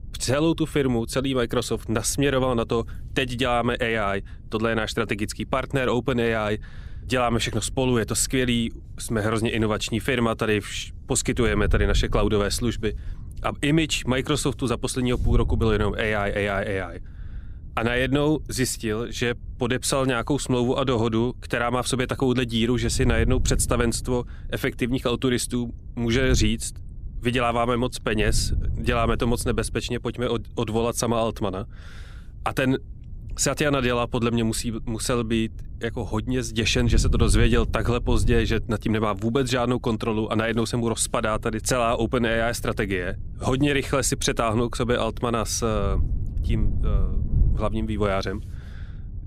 celou tu firmu, celý Microsoft nasměroval na to, teď děláme AI, tohle je náš strategický partner, OpenAI, děláme všechno spolu, je to skvělý, jsme hrozně inovační firma, tady vž poskytujeme tady naše cloudové služby. A image Microsoftu za posledního půl roku byl jenom AI, AI, AI. A najednou zjistil, že podepsal nějakou smlouvu a dohodu, která má v sobě takovouhle díru, že si na jednou představenstvo efektivních alturistů může říct, vyděláváme moc peněz, děláme to moc nebezpečně, poďme odvolať odvolat sama Altmana. A ten Satya Nadella podle mě musel být jako hodně zděšen, že se to dozvěděl takhle pozdě, že nad tím nemá vůbec žádnou kontrolu a najednou se mu rozpadá tady celá open AI strategie. Hodně rychle si přetáhnul k sobě Altmana s tím uh, hlavním vývojářem